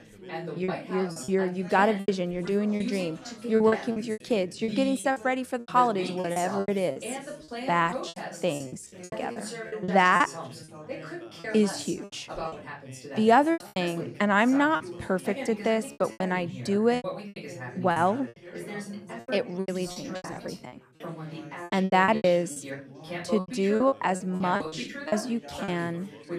you're, you're, you're, you've got a vision, you're doing your dream, you're working with your kids, you're getting stuff ready for the holidays, whatever it is, batch things together. That is huge. The other thing, and I'm not perfect at this, but when I do it well, it really changes everything. And that is to do as much as you can